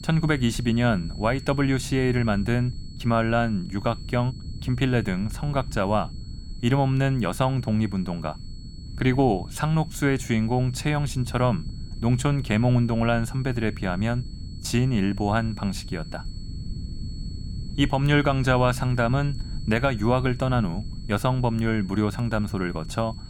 1922년 YWCA를 만든 김할란, 유각경, 김필래 등 성각자와 이름 없는 여성 독립운동가 그리고 상록수의 주인공 최영신처럼. 농촌 계몽운동을 한 선배들에 비하면 진일보한 방식이었다. 이 법률 강좌와 상담은 내가 유학을 떠난 후 여성 법률 무료 상담소를 거쳐